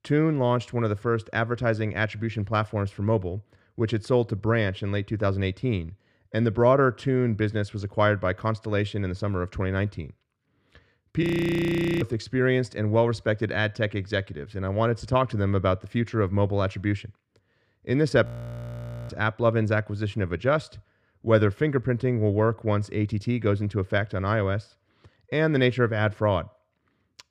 Tune launched one of the first advertising attribution platforms for mobile, which had sold to Branch in late 2018, and the broader Tune business was acquired by Constellation in the summer of 2019. Peter both experienced and well-respected ad tech executives, and I wanted to talk to them about the future of mobile attribution. In this episode, AppLovin's acquisition of Adjust, whether fingerprinting will work once ATT goes into effect on iOS... And the nature of ad fraud.